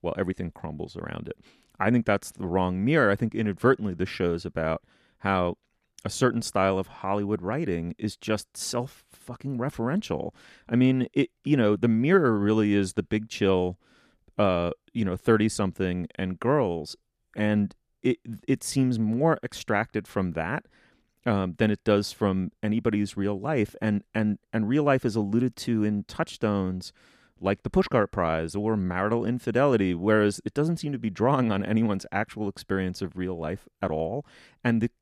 while everything crumbles around it i think that's the wrong mirror i think inadvertently the show's about how a certain style of Hollywood writing is just self fucking referential. I mean, it you know the mirror really is the big chill, uh you know thirty something and girls, and it it seems more extracted from that um, than it does from anybody's real life, and and and real life is alluded to in Touchstones. Like the pushcart prize or marital infidelity, whereas it doesn't seem to be drawing on anyone's actual experience of real life at all. And the